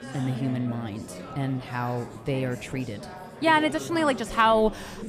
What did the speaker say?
and the human mind and how they are treated. Yeah, and additionally, like just how